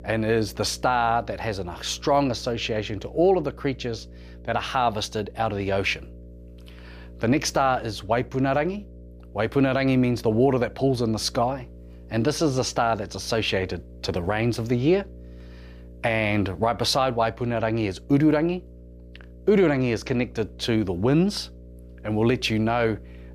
and is the star that has a strong association to all of the creatures that are harvested out of the ocean. The next star is Waipunarangi. Waipunarangi means the water that pulls in the sky. And this is the star that's associated to the rains of the year, and right beside Waipunarangi is Udurangi. Udurangi is connected to the winds, and will let you know